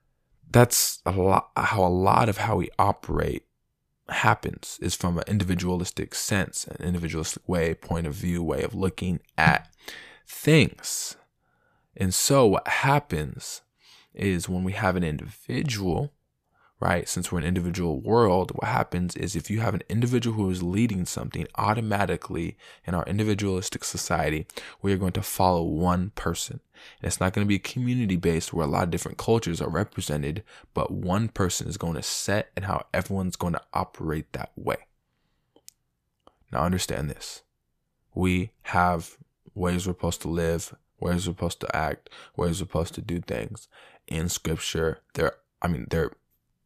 that's a lot how a lot of how we operate happens is from an individualistic sense, an individualistic way, point of view, way of looking at things. And so what happens is when we have an individual Right? Since we're an individual world, what happens is if you have an individual who is leading something automatically in our individualistic society, we are going to follow one person. And it's not going to be a community based where a lot of different cultures are represented, but one person is going to set and how everyone's going to operate that way. Now, understand this. We have ways we're supposed to live, ways we're supposed to act, ways we're supposed to do things. In scripture, there, I mean, there,